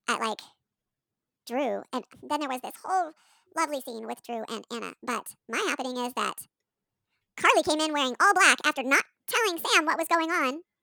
at like Drew. And then there was this whole lovely scene with Drew and Anna, but. My happening is that Carly came in wearing all black after not telling Sam what was going on